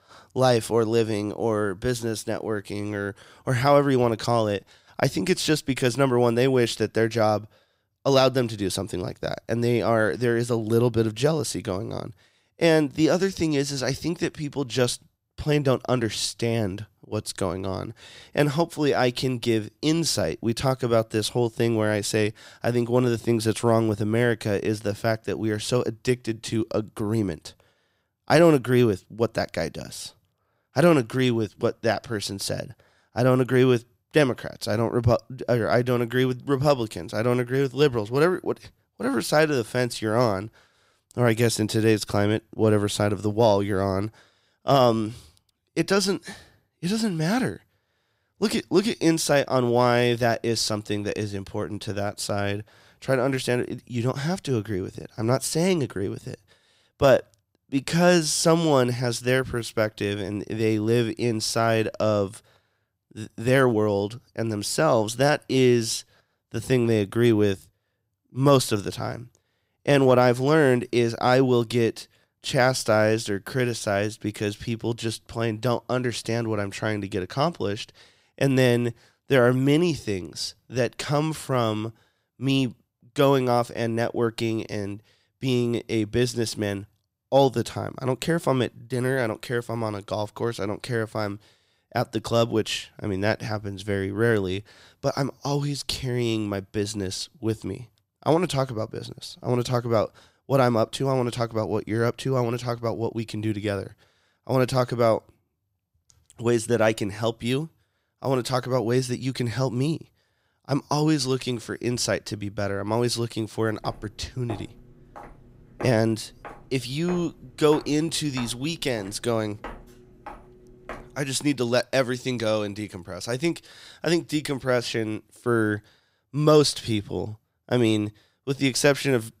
life or living or business networking or, or however you want to call it, I think it's just because number one, they wish that their job allowed them to do something like that. And they are there is a little bit of jealousy going on. And the other thing is is I think that people just plain don't understand what's going on and hopefully I can give insight we talk about this whole thing where I say I think one of the things that's wrong with America is the fact that we are so addicted to agreement I don't agree with what that guy does I don't agree with what that person said I don't agree with Democrats I don't or I don't agree with Republicans I don't agree with liberals whatever, whatever side of the fence you're on or I guess in today's climate whatever side of the wall you're on um, it doesn't it doesn't matter. Look at look at insight on why that is something that is important to that side. Try to understand it. You don't have to agree with it. I'm not saying agree with it. But because someone has their perspective and they live inside of th- their world and themselves, that is the thing they agree with most of the time. And what I've learned is I will get Chastised or criticized because people just plain don't understand what I'm trying to get accomplished. And then there are many things that come from me going off and networking and being a businessman all the time. I don't care if I'm at dinner, I don't care if I'm on a golf course, I don't care if I'm at the club, which I mean, that happens very rarely, but I'm always carrying my business with me. I want to talk about business, I want to talk about what i'm up to i want to talk about what you're up to i want to talk about what we can do together i want to talk about ways that i can help you i want to talk about ways that you can help me i'm always looking for insight to be better i'm always looking for an opportunity and if you go into these weekends going i just need to let everything go and decompress i think i think decompression for most people i mean with the exception of